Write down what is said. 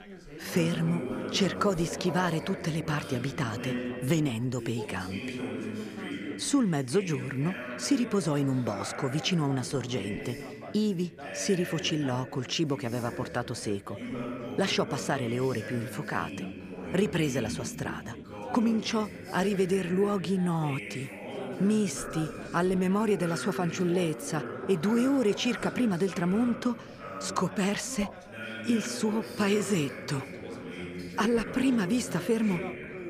Fermo cercò di schivare tutte le parti abitate venendo per i campi. Sul mezzogiorno si riposò in un bosco vicino a una sorgente, Ivi si rifocillò col cibo che aveva portato seco, lasciò passare le ore più infocate. Riprese la sua strada, cominciò a riveder luoghi noti, misti alle memorie della sua fanciullezza e due ore circa prima del tramonto scoperse il suo paesetto. Alla prima vista, fermo,